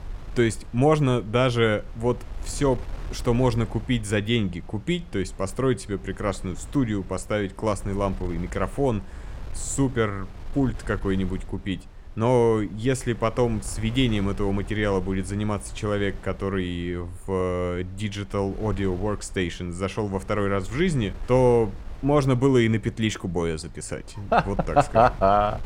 То есть можно даже вот все, что можно купить за деньги, купить, то есть построить себе прекрасную студию, поставить классный ламповый микрофон, супер пульт какой-нибудь купить. Но если потом сведением этого материала будет заниматься человек, который в Digital Audio Workstation зашел во второй раз в жизни, то можно было и на петличку боя записать. Вот так скажем.